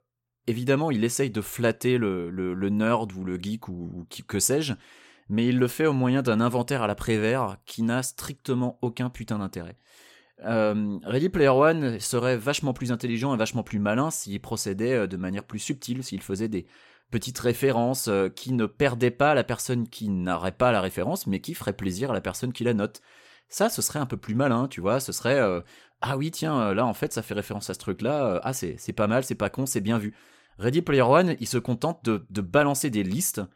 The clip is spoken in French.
évidemment, il essaye de flatter le, le, le nerd ou le geek ou, ou que sais-je, mais il le fait au moyen d'un inventaire à la Prévert qui n'a strictement aucun putain d'intérêt. Euh, Ready Player One serait vachement plus intelligent et vachement plus malin s'il procédait de manière plus subtile, s'il faisait des petites références euh, qui ne perdaient pas la personne qui n'aurait pas la référence mais qui ferait plaisir à la personne qui la note ça, ce serait un peu plus malin, tu vois ce serait, euh, ah oui tiens, là en fait ça fait référence à ce truc là, ah c'est, c'est pas mal c'est pas con, c'est bien vu Ready Player One, il se contente de, de balancer des listes